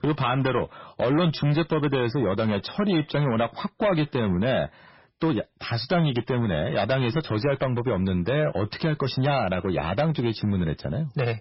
반대로 언론중재법에 대해서 여당의 처리 입장이 워낙 확고하기 때문에 또 다수당이기 때문에 야당에서 저지할 방법이 없는데 어떻게 할 것이냐라고 야당 쪽에 질문을 했잖아요. 네,